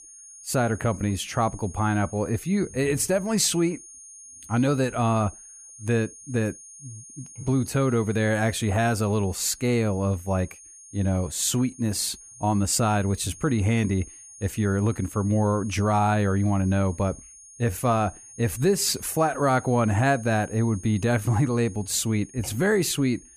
cider company's tropical pineapple if you it's definitely sweet I know that uh that that blue toad over there actually has a little scale of like you know sweetness on the side which is pretty handy if you're looking for more dry or you want to know but if uh, if this Flat Rock one had that, it would be definitely labeled sweet. It's very sweet,